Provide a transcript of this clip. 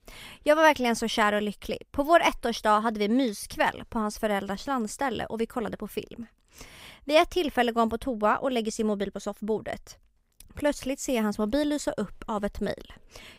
Jag var verkligen så kär och lycklig. På vår ettårsdag hade vi myskväll på hans föräldrars landställe och vi kollade på film. Vid ett tillfälle går han på toa och lägger sin mobil på soffbordet. Plötsligt ser jag hans mobil lysa upp av ett mejl.